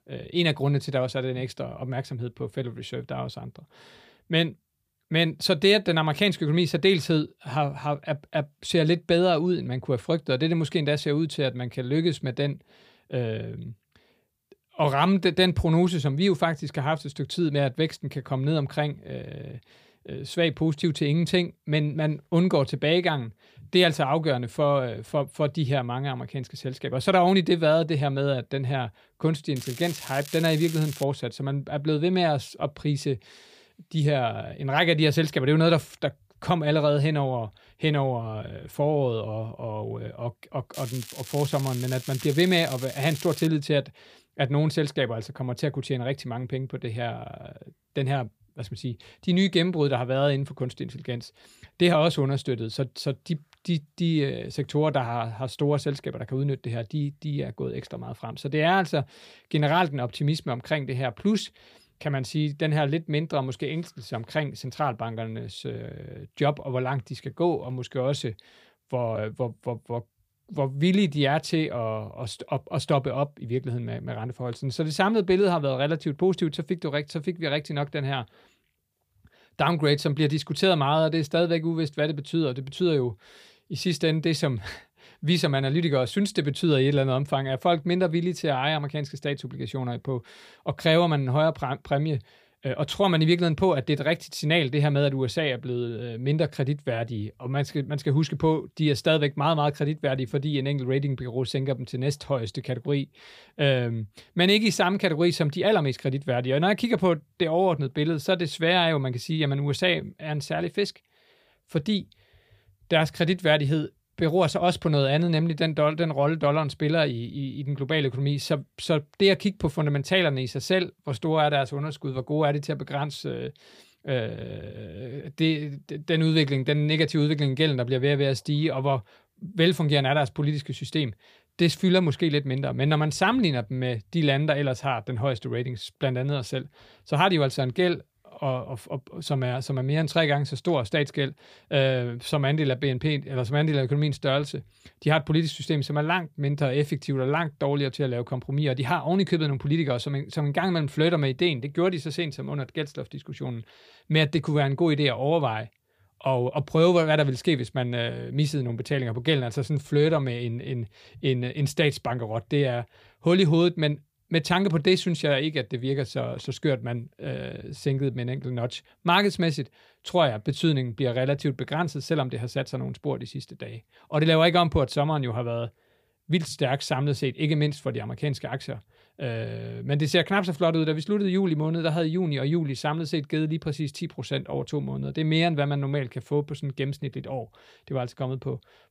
en af grunde til, der også er den ekstra opmærksomhed på Federal Reserve. Der er også andre. Men, men så det, at den amerikanske økonomi så deltid har, har, er, ser lidt bedre ud, end man kunne have frygtet, og det er det måske endda ser ud til, at man kan lykkes med den... Øh, og ramme den prognose, som vi jo faktisk har haft et stykke tid med, at væksten kan komme ned omkring øh, øh, svag positiv til ingenting, men man undgår tilbagegangen. Det er altså afgørende for øh, for, for de her mange amerikanske selskaber. Og så er der oven i det været det her med, at den her kunstig intelligens-hype, den er i virkeligheden fortsat, så man er blevet ved med at opprise en række af de her selskaber. Det er jo noget, der, der kom allerede hen over, hen over foråret og, og, og, og, og, den, og forsommeren, men at man bliver ved med at, at have en stor tillid til, at at nogle selskaber altså kommer til at kunne tjene rigtig mange penge på det her, den her, hvad skal man sige, de nye gennembrud, der har været inden for kunstig intelligens, det har også understøttet, så, så de, de, de sektorer, der har, har store selskaber, der kan udnytte det her, de, de er gået ekstra meget frem. Så det er altså generelt en optimisme omkring det her, plus, kan man sige, den her lidt mindre måske ængstelse omkring centralbankernes job, og hvor langt de skal gå, og måske også, hvor... hvor, hvor, hvor hvor villige de er til at, at, at stoppe op i virkeligheden med, med renteforholdene, Så det samlede billede har været relativt positivt, så fik, du rigt, så fik vi rigtig nok den her downgrade, som bliver diskuteret meget, og det er stadigvæk uvidst, hvad det betyder. Og det betyder jo i sidste ende det, som vi som analytikere synes, det betyder i et eller andet omfang. At folk er folk mindre villige til at eje amerikanske statsobligationer på, og kræver man en højere præ- præmie? Og tror man i virkeligheden på, at det er et rigtigt signal, det her med, at USA er blevet mindre kreditværdige, og man skal, man skal huske på, at de er stadigvæk meget, meget kreditværdige, fordi en enkelt ratingbyrå sænker dem til næsthøjeste kategori, men ikke i samme kategori som de allermest kreditværdige. Og når jeg kigger på det overordnede billede, så er det svære, at man kan sige, at USA er en særlig fisk, fordi deres kreditværdighed beror sig også på noget andet, nemlig den, den rolle, dollaren spiller i, i, i den globale økonomi. Så, så det at kigge på fundamentalerne i sig selv, hvor store er deres underskud, hvor gode er de til at begrænse øh, øh, det, den udvikling, den negative udvikling i gælden, der bliver ved, ved at være stige, og hvor velfungerende er deres politiske system, det fylder måske lidt mindre. Men når man sammenligner dem med de lande, der ellers har den højeste ratings, blandt andet os selv, så har de jo altså en gæld. Og, og, og, som, er, som er mere end tre gange så stor statsgæld, øh, som andel af BNP, eller som andel af økonomiens størrelse. De har et politisk system, som er langt mindre effektivt og langt dårligere til at lave kompromis, og de har ovenikøbet nogle politikere, som en, som en gang imellem flytter med ideen. Det gjorde de så sent som under gældstofdiskussionen, med at det kunne være en god idé at overveje og, og prøve, hvad der vil ske, hvis man øh, misser nogle betalinger på gælden, altså sådan flytter med en, en, en, en, en statsbankerot. Det er hul i hovedet, men med tanke på det, synes jeg ikke, at det virker så, så skørt, at man øh, sænkede med en enkelt notch. Markedsmæssigt tror jeg, at betydningen bliver relativt begrænset, selvom det har sat sig nogle spor de sidste dage. Og det laver ikke om på, at sommeren jo har været vildt stærk samlet set, ikke mindst for de amerikanske aktier. Øh, men det ser knap så flot ud, da vi sluttede juli måned, der havde juni og juli samlet set givet lige præcis 10 procent over to måneder. Det er mere end hvad man normalt kan få på sådan et gennemsnitligt år. Det var altså kommet på,